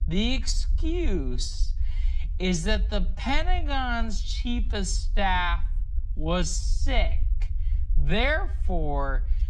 The excuse is that the Pentagon's chief of staff was sick. Therefore,